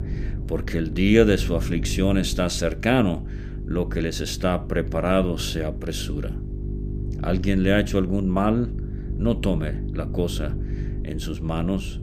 porque el día de su aflicción está cercano lo que les está preparado se apresura. ¿Alguien le ha hecho algún mal? No tome la cosa en sus manos.